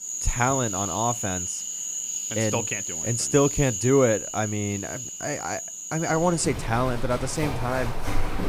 talent on offense and, and still can't do it. And still can't do it. I mean, I I, I, I mean, I want to say talent, but at the same time.